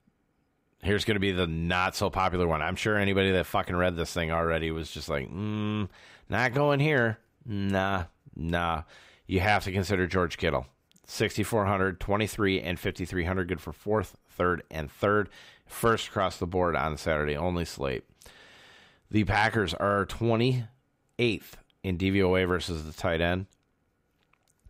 Here's going to be the not-so-popular one. I'm sure anybody that fucking read this thing already was just like, mm, not going here. Nah, nah. You have to consider George Kittle. 6,400, 23, and 5,300. Good for fourth, third, and third. First across the board on Saturday, only slate. The Packers are 28th in DVOA versus the tight end.